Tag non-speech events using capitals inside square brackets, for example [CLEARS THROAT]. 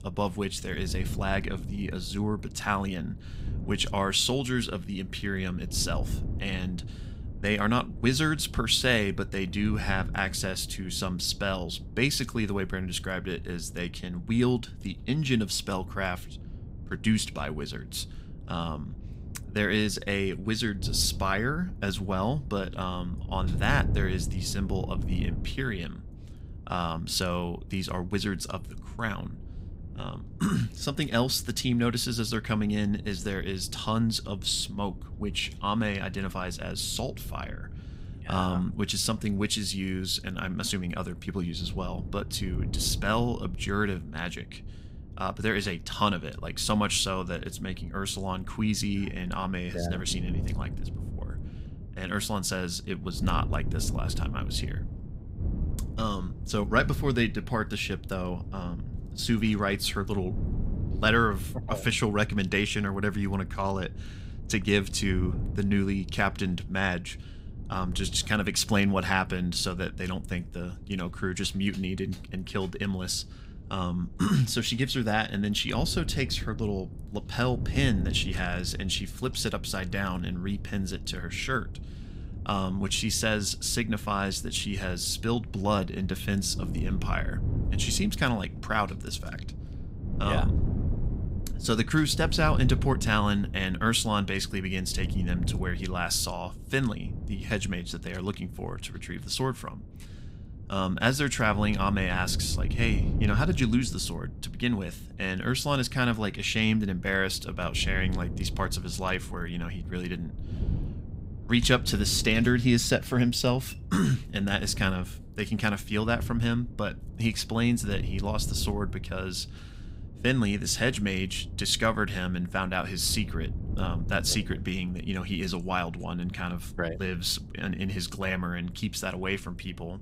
above which there is a flag of the azure battalion which are soldiers of the imperium itself and they are not wizards per se, but they do have access to some spells. Basically, the way Brandon described it is they can wield the engine of spellcraft produced by wizards. Um, there is a wizard's spire as well, but um, on that, there is the symbol of the Imperium. Um, so these are wizards of the crown um [CLEARS THROAT] something else the team notices as they're coming in is there is tons of smoke which ame identifies as salt fire yeah. um which is something witches use and i'm assuming other people use as well but to dispel objurative magic uh but there is a ton of it like so much so that it's making ursulon queasy and ame has yeah. never seen anything like this before and yeah. ursulon says it was not like this the last time i was here um so right before they depart the ship though um Suvi writes her little letter of official recommendation, or whatever you want to call it, to give to the newly captained Madge, um, just to kind of explain what happened so that they don't think the you know crew just mutinied and, and killed Emless. Um, [CLEARS THROAT] so she gives her that. And then she also takes her little lapel pin that she has and she flips it upside down and repins it to her shirt, um, which she says signifies that she has spilled blood in defense of the Empire. And she seems kind of like proud of this fact. Um. Yeah. So the crew steps out into Port Talon and Urslan basically begins taking them to where he last saw Finley, the hedge mage that they are looking for to retrieve the sword from. Um, as they're traveling, Ame asks, like, hey, you know, how did you lose the sword to begin with? And Urslan is kind of like ashamed and embarrassed about sharing like these parts of his life where, you know, he really didn't. Reach up to the standard he has set for himself. [CLEARS THROAT] and that is kind of, they can kind of feel that from him. But he explains that he lost the sword because Finley, this hedge mage, discovered him and found out his secret. Um, That secret being that, you know, he is a wild one and kind of right. lives in, in his glamour and keeps that away from people.